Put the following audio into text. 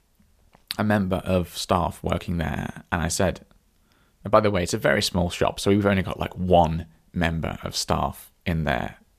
a member of staff working there, and I said. By the way, it's a very small shop, so we've only got like one member of staff in there